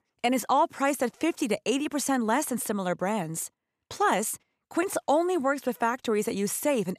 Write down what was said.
And is all priced at fifty to eighty percent less than similar brands. Plus, Quince only works with factories that use safe and